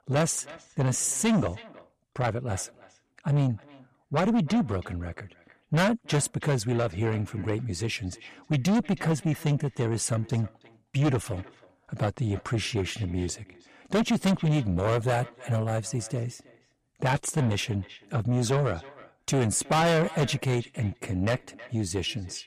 less than a single private lesson. I mean, why do we do Broken Record? Not just because we love hearing from great musicians. We do it because we think that there is something beautiful about the appreciation of music. Don't you think we need more of that in our lives these days? That's the mission of Musora. To inspire, educate, and connect musicians.